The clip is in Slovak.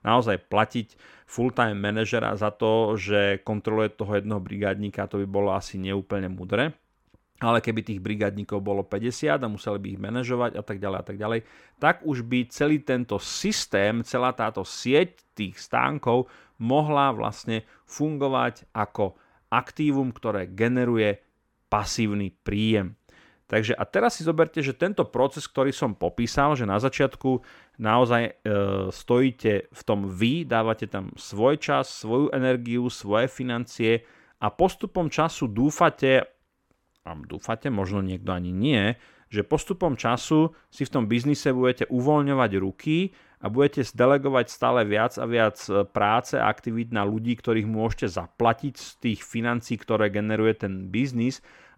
naozaj platiť full time manažera za to, že kontroluje toho jedného brigádnika, to by bolo asi neúplne mudré ale keby tých brigádnikov bolo 50 a museli by ich manažovať a tak ďalej a tak ďalej, tak už by celý tento systém, celá táto sieť tých stánkov mohla vlastne fungovať ako aktívum, ktoré generuje pasívny príjem. Takže a teraz si zoberte, že tento proces, ktorý som popísal, že na začiatku naozaj e, stojíte v tom vy, dávate tam svoj čas, svoju energiu, svoje financie a postupom času dúfate, a dúfate možno niekto ani nie, že postupom času si v tom biznise budete uvoľňovať ruky a budete zdelegovať stále viac a viac práce a aktivít na ľudí, ktorých môžete zaplatiť z tých financí, ktoré generuje ten biznis,